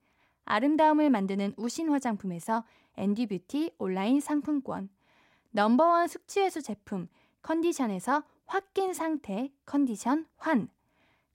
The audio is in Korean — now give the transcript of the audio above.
아름다움을 만드는 우신 화장품에서 앤디 뷰티 온라인 상품권. 넘버원 숙취해수 제품 컨디션에서 확낀 상태 컨디션 환.